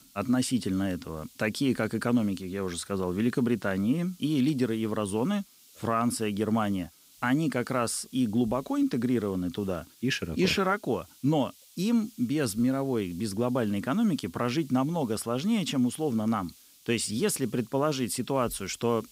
относительно этого, такие как экономики, я уже сказал, Великобритании и лидеры еврозоны, Франция, Германия, они как раз и глубоко интегрированы туда, и широко. И широко. Но им без мировой без глобальной экономики прожить намного сложнее чем условно нам то есть если предположить ситуацию что